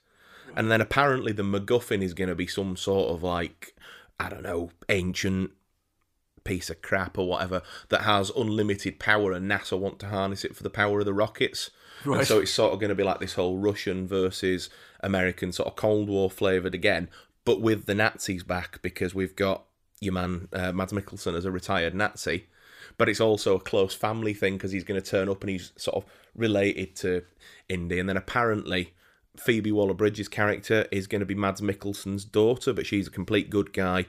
And then apparently the MacGuffin is going to be some sort of like I don't know ancient piece of crap or whatever that has unlimited power and NASA want to harness it for the power of the rockets. Right. And so it's sort of going to be like this whole Russian versus. American sort of Cold War flavoured again, but with the Nazis back because we've got your man, uh, Mads Mickelson, as a retired Nazi, but it's also a close family thing because he's going to turn up and he's sort of related to Indy. And then apparently, Phoebe Waller Bridge's character is going to be Mads Mickelson's daughter, but she's a complete good guy